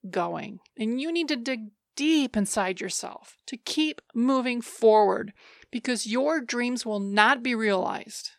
going, and you need to dig. Deep inside yourself to keep moving forward because your dreams will not be realized.